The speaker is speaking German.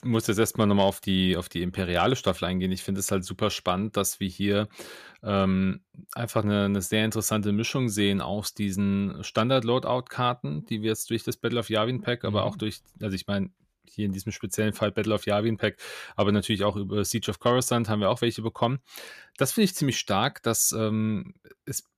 muss jetzt erstmal nochmal auf die, auf die imperiale Staffel eingehen. Ich finde es halt super spannend, dass wir hier ähm, einfach eine, eine sehr interessante Mischung sehen aus diesen Standard-Loadout-Karten, die wir jetzt durch das Battle of Javin-Pack, mhm. aber auch durch, also ich meine. Hier in diesem speziellen Fall Battle of Yavin Pack, aber natürlich auch über Siege of Coruscant haben wir auch welche bekommen. Das finde ich ziemlich stark, dass, ähm, es